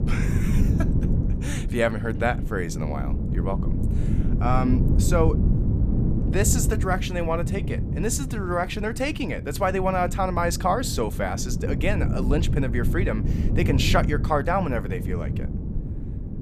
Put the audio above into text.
if you haven't heard that phrase in a while, you're welcome. Um, so, this is the direction they want to take it, and this is the direction they're taking it. That's why they want to autonomize cars so fast. Is to, again a linchpin of your freedom. They can shut your car down whenever they feel like it.